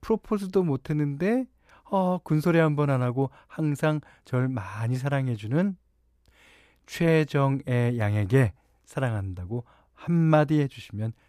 프로포즈도 못했는데 어, 군소리 한번안 하고 항상 절 많이 사랑해 주는 최정애 양에게 사랑한다고 한마디 해 주시면